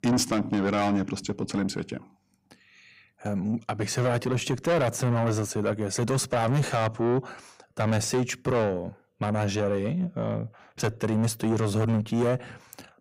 instantně, virálně prostě po celém světě. Abych se vrátil ještě k té racionalizaci, tak jestli to správně chápu, ta message pro manažery, před kterými stojí rozhodnutí, je